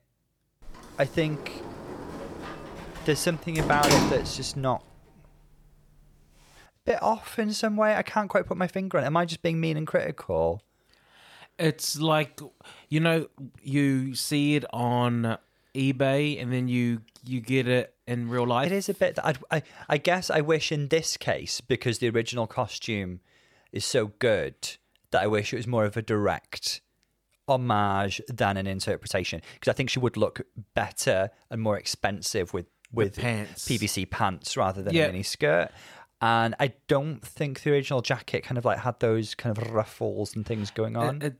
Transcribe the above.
I think there's something about it that's just not a bit off in some way. I can't quite put my finger on it. Am I just being mean and critical? It's like you know you see it on eBay and then you you get it in real life. It is a bit I'd, I I guess I wish in this case because the original costume is so good that I wish it was more of a direct Homage than an interpretation because I think she would look better and more expensive with, with pants. PVC pants rather than yep. a mini skirt. And I don't think the original jacket kind of like had those kind of ruffles and things going on. It, it